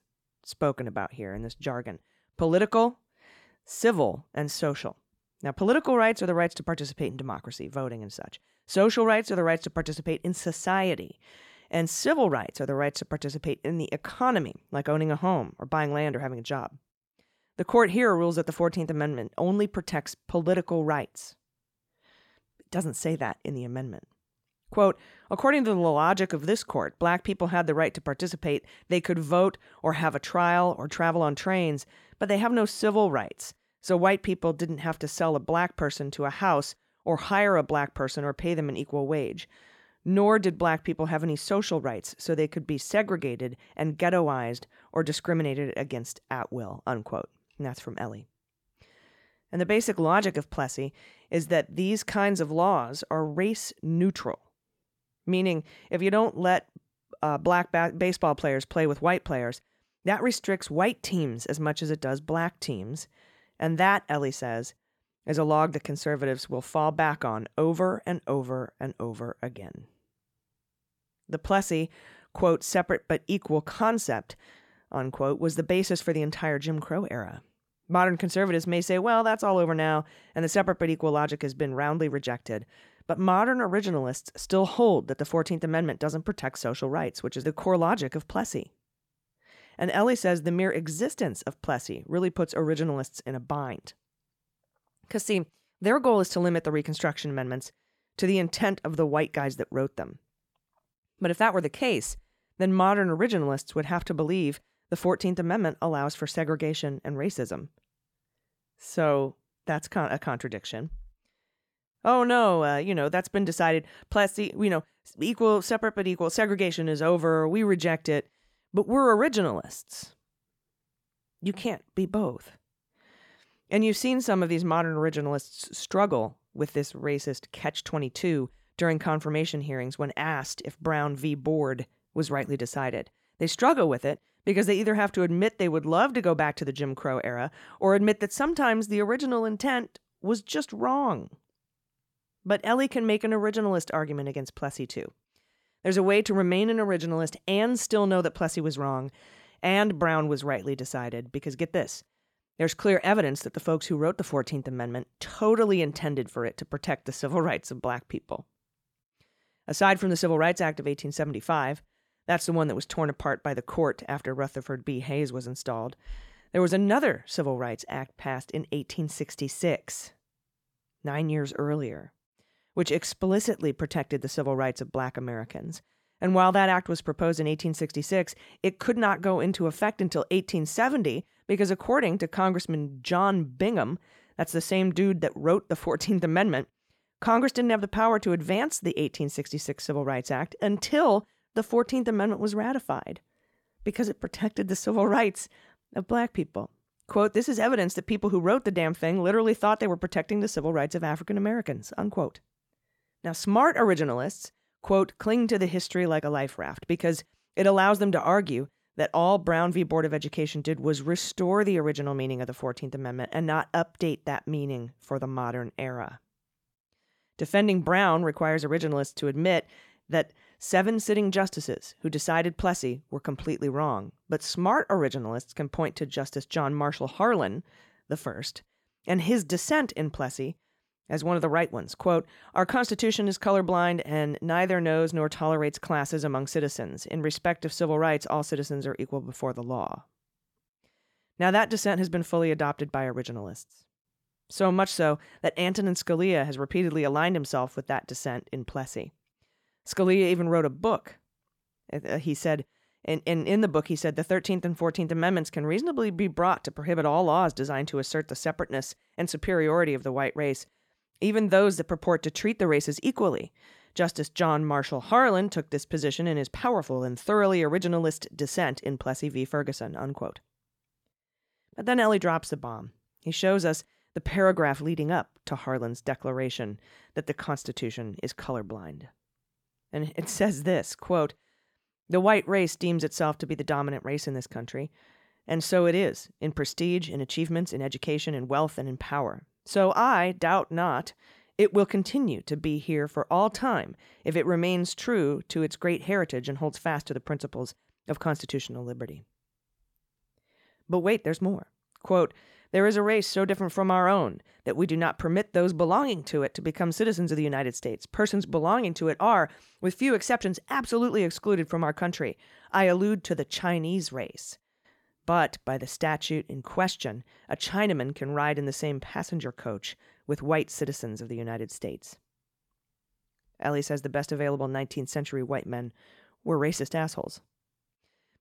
spoken about here in this jargon political, civil, and social. Now, political rights are the rights to participate in democracy, voting and such. Social rights are the rights to participate in society. And civil rights are the rights to participate in the economy, like owning a home or buying land or having a job. The court here rules that the 14th amendment only protects political rights. It doesn't say that in the amendment. Quote, according to the logic of this court, black people had the right to participate, they could vote or have a trial or travel on trains, but they have no civil rights. So white people didn't have to sell a black person to a house or hire a black person or pay them an equal wage. Nor did black people have any social rights, so they could be segregated and ghettoized or discriminated against at will. Unquote. That's from Ellie. And the basic logic of Plessy is that these kinds of laws are race neutral, meaning if you don't let uh, black ba- baseball players play with white players, that restricts white teams as much as it does black teams. And that, Ellie says, is a log that conservatives will fall back on over and over and over again. The Plessy, quote, separate but equal concept, unquote, was the basis for the entire Jim Crow era. Modern conservatives may say, well, that's all over now, and the separate but equal logic has been roundly rejected. But modern originalists still hold that the 14th Amendment doesn't protect social rights, which is the core logic of Plessy. And Ellie says the mere existence of Plessy really puts originalists in a bind. Because, see, their goal is to limit the Reconstruction Amendments to the intent of the white guys that wrote them. But if that were the case, then modern originalists would have to believe the 14th Amendment allows for segregation and racism. So that's con- a contradiction. Oh no, uh, you know, that's been decided. Plus, e- you know, equal, separate but equal, segregation is over. We reject it. But we're originalists. You can't be both. And you've seen some of these modern originalists struggle with this racist catch 22 during confirmation hearings when asked if Brown v. Board was rightly decided. They struggle with it. Because they either have to admit they would love to go back to the Jim Crow era, or admit that sometimes the original intent was just wrong. But Ellie can make an originalist argument against Plessy, too. There's a way to remain an originalist and still know that Plessy was wrong, and Brown was rightly decided, because get this there's clear evidence that the folks who wrote the 14th Amendment totally intended for it to protect the civil rights of black people. Aside from the Civil Rights Act of 1875, that's the one that was torn apart by the court after Rutherford B. Hayes was installed. There was another Civil Rights Act passed in 1866, nine years earlier, which explicitly protected the civil rights of black Americans. And while that act was proposed in 1866, it could not go into effect until 1870, because according to Congressman John Bingham, that's the same dude that wrote the 14th Amendment, Congress didn't have the power to advance the 1866 Civil Rights Act until the 14th amendment was ratified because it protected the civil rights of black people quote this is evidence that people who wrote the damn thing literally thought they were protecting the civil rights of african americans unquote now smart originalists quote cling to the history like a life raft because it allows them to argue that all brown v board of education did was restore the original meaning of the 14th amendment and not update that meaning for the modern era defending brown requires originalists to admit that Seven sitting justices who decided Plessy were completely wrong. But smart originalists can point to Justice John Marshall Harlan, the first, and his dissent in Plessy as one of the right ones. Quote Our Constitution is colorblind and neither knows nor tolerates classes among citizens. In respect of civil rights, all citizens are equal before the law. Now, that dissent has been fully adopted by originalists. So much so that Antonin Scalia has repeatedly aligned himself with that dissent in Plessy. Scalia even wrote a book. He said, and in, in, in the book, he said, the 13th and 14th Amendments can reasonably be brought to prohibit all laws designed to assert the separateness and superiority of the white race, even those that purport to treat the races equally. Justice John Marshall Harlan took this position in his powerful and thoroughly originalist dissent in Plessy v. Ferguson. Unquote. But then Ellie drops the bomb. He shows us the paragraph leading up to Harlan's declaration that the Constitution is colorblind and it says this quote the white race deems itself to be the dominant race in this country and so it is in prestige in achievements in education in wealth and in power so i doubt not it will continue to be here for all time if it remains true to its great heritage and holds fast to the principles of constitutional liberty. but wait there's more. Quote, there is a race so different from our own that we do not permit those belonging to it to become citizens of the United States. Persons belonging to it are, with few exceptions, absolutely excluded from our country. I allude to the Chinese race. But by the statute in question, a Chinaman can ride in the same passenger coach with white citizens of the United States. Ellie says the best available 19th century white men were racist assholes.